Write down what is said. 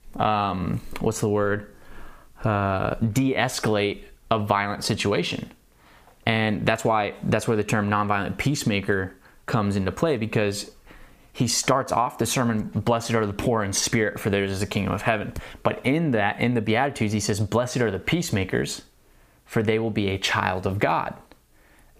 um, what's the word? Uh, de-escalate a violent situation, and that's why that's where the term nonviolent peacemaker comes into play. Because he starts off the sermon, "Blessed are the poor in spirit, for theirs is the kingdom of heaven." But in that, in the beatitudes, he says, "Blessed are the peacemakers, for they will be a child of God."